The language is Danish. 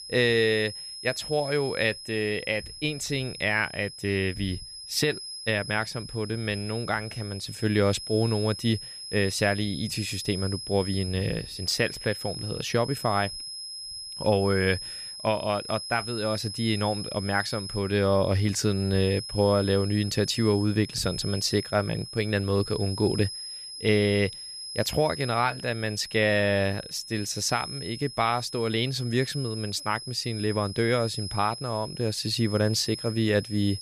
jeg tror jo, at en ting er, at vi selv er opmærksomme på det, men nogle gange kan man selvfølgelig også bruge nogle af de særlige IT-systemer. Nu bruger vi en, en salgsplatform, der hedder Shopify. Og, og, og, og der ved jeg også, at de er enormt opmærksomme på det og, og hele tiden prøver at lave nye initiativer og udvikle sådan, så man sikrer, at man på en eller anden måde kan undgå det. Jeg tror generelt, at man skal stille sig sammen, ikke bare stå alene som virksomhed, men snakke med sin leverandør og sin partner om det, og så sige, hvordan sikrer vi, at vi,